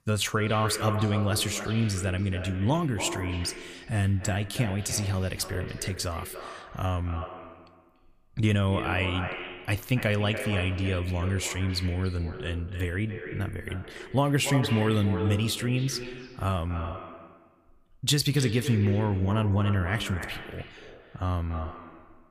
the trade offs of doing lesser streams is that I'm going to do longer streams, and I can't wait to see how that experiment takes off. Um, you know, I. I think I like the idea of longer streams more than and varied, not varied, longer streams more than mini streams, um, just because it gives me more one-on-one interaction with people. Um,